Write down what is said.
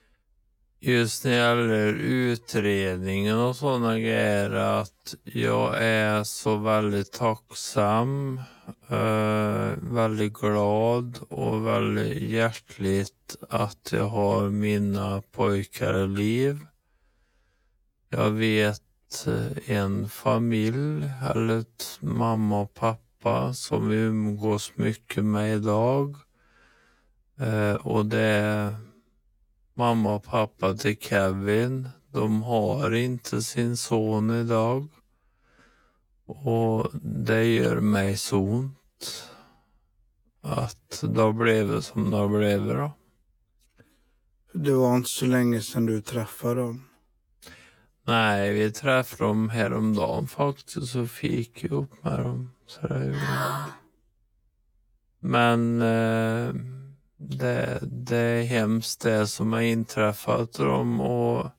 Just när det gäller utredningen och sådana grejer, att jag är så väldigt tacksam, väldigt glad och väldigt hjärtligt att jag har mina pojkar i liv. Jag vet en familj, eller ett mamma och pappa, som vi umgås mycket med idag, och det är mamma och pappa till Kevin. De har inte sin son idag och det gör mig så ont att det har blivit som det har blivit. Det var inte så länge sedan du träffade dem? Nej, vi träffade dem häromdagen faktiskt och fikade ihop med dem. Men det, det är hemskt det som har inträffat dem och